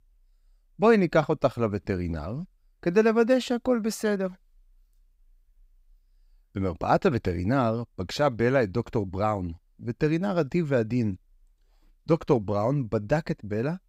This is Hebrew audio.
בואי ניקח אותך לווטרינר כדי לוודא שהכל בסדר. במרפאת הווטרינר פגשה בלה את דוקטור בראון, וטרינר אדיב ועדין. דוקטור בראון בדק את בלה